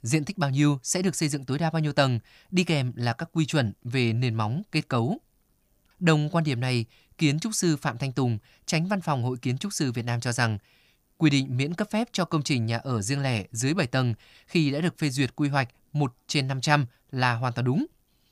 diện tích bao nhiêu sẽ được xây dựng tối đa bao nhiêu tầng, đi kèm là các quy chuẩn về nền móng, kết cấu. Đồng quan điểm này, kiến trúc sư Phạm Thanh Tùng, Tránh Văn phòng Hội Kiến trúc sư Việt Nam cho rằng quy định miễn cấp phép cho công trình nhà ở riêng lẻ dưới 7 tầng khi đã được phê duyệt quy hoạch 1 trên 500 là hoàn toàn đúng.